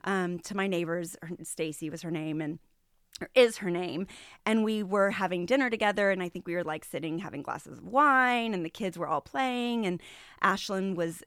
um, to my neighbor's. Stacy was her name. And or is her name, and we were having dinner together, and I think we were, like, sitting having glasses of wine, and the kids were all playing, and Ashlyn was